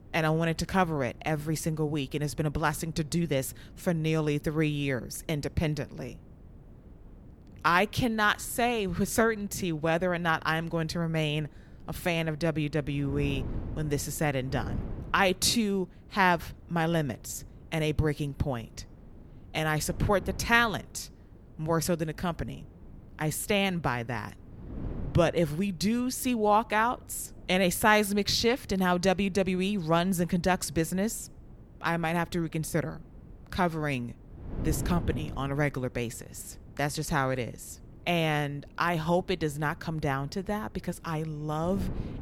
And I wanted to cover it every single week. And it's been a blessing to do this for nearly three years independently. I cannot say with certainty whether or not I'm going to remain a fan of WWE when this is said and done. I too have my limits and a breaking point. And I support the talent more so than the company, I stand by that. But if we do see walkouts and a seismic shift in how WWE runs and conducts business, I might have to reconsider covering this company on a regular basis. That's just how it is. And I hope it does not come down to that because I love